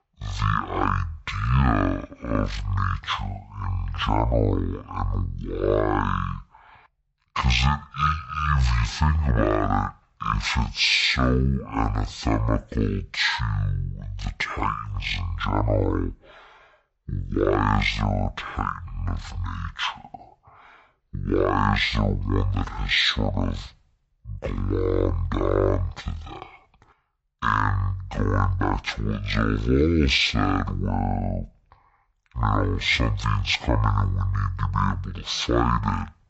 the idea of nature in general and why because if you think about it if it's so anathemical to the titans in general why is there a titan of nature why is there one that has sort of glommed on to that and going back to what zoval said where you know something's coming and we need to be able to fight it